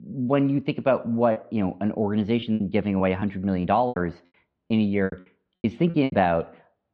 when you think about what you know an organization giving away 100 million dollars in a year is thinking about